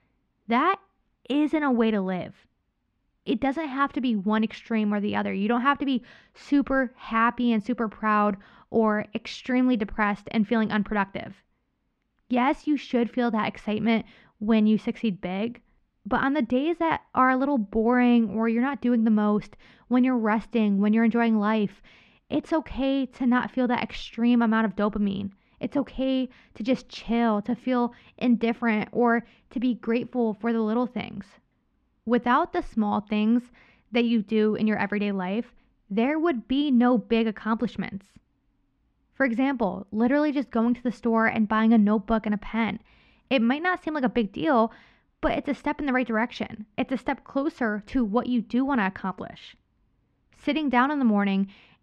That isn't a way to live. It doesn't have to be one extreme or the other. You don't have to be super happy and super proud or extremely depressed and feeling unproductive. Yes, you should feel that excitement when you succeed big. But on the days that are a little boring or you're not doing the most, when you're resting, when you're enjoying life, it's okay to not feel that extreme amount of dopamine. It's okay to just chill, to feel indifferent, or to be grateful for the little things. Without the small things that you do in your everyday life, there would be no big accomplishments. For example, literally just going to the store and buying a notebook and a pen, it might not seem like a big deal. But it's a step in the right direction. It's a step closer to what you do want to accomplish. Sitting down in the morning